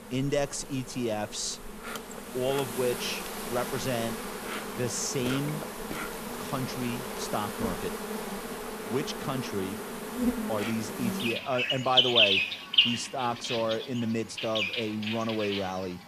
index ETFs, all of which represent the same country stock market. Which country are these ETFs? And by the way, these stocks are in the midst of a runaway rally.